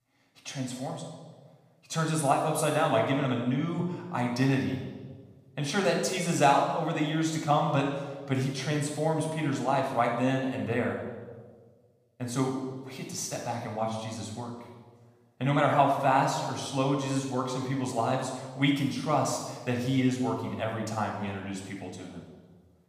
he transforms him he turns his life upside down by giving him a new identity and sure that teases out over the years to come but, but he transforms peter's life right then and there and so we get to step back and watch jesus work no matter how fast or slow Jesus works in people's lives we can trust that he is working every time we introduce people to him